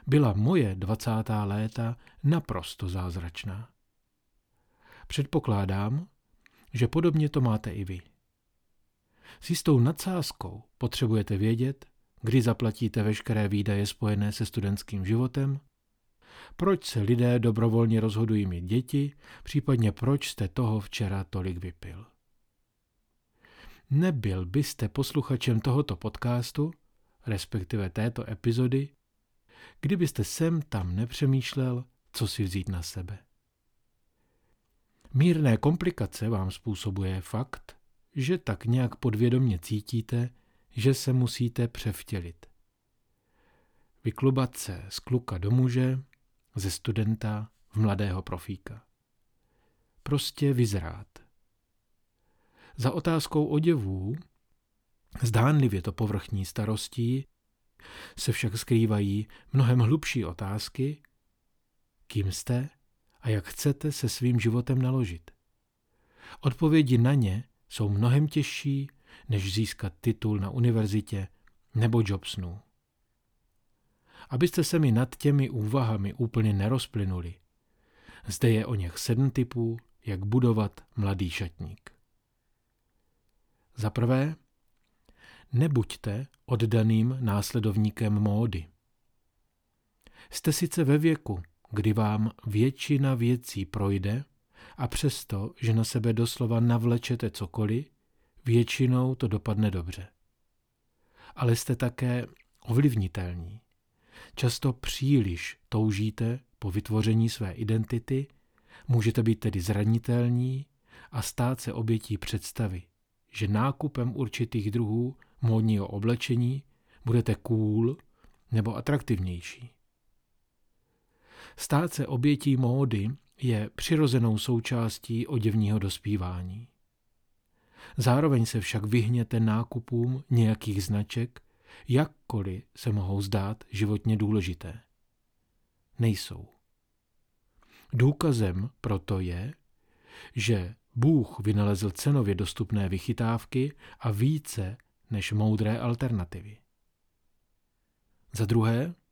byla moje dvacátá léta naprosto zázračná. Předpokládám, že podobně to máte i vy. Si s jistou nadsázkou potřebujete vědět, kdy zaplatíte veškeré výdaje spojené se studentským životem, proč se lidé dobrovolně rozhodují mít děti, případně proč jste toho včera tolik vypil. Nebyl byste posluchačem tohoto podcastu, respektive této epizody, kdybyste sem tam nepřemýšlel, co si vzít na sebe. Mírné komplikace vám způsobuje fakt, že tak nějak podvědomně cítíte, že se musíte převtělit. Vyklubat se z kluka do muže, ze studenta v mladého profíka. Prostě vyzrát. Za otázkou oděvů, zdánlivě to povrchní starostí, se však skrývají mnohem hlubší otázky, kým jste, a jak chcete se svým životem naložit? Odpovědi na ně jsou mnohem těžší, než získat titul na univerzitě nebo jobsnu. Abyste se mi nad těmi úvahami úplně nerozplynuli, zde je o něch sedm typů, jak budovat mladý šatník. Za prvé, nebuďte oddaným následovníkem módy. Jste sice ve věku, kdy vám většina věcí projde a přesto, že na sebe doslova navlečete cokoliv, většinou to dopadne dobře. Ale jste také ovlivnitelní. Často příliš toužíte po vytvoření své identity, můžete být tedy zranitelní a stát se obětí představy, že nákupem určitých druhů módního oblečení budete cool nebo atraktivnější. Stát se obětí módy je přirozenou součástí oděvního dospívání. Zároveň se však vyhněte nákupům nějakých značek, jakkoliv se mohou zdát životně důležité. Nejsou. Důkazem proto je, že Bůh vynalezl cenově dostupné vychytávky a více než moudré alternativy. Za druhé,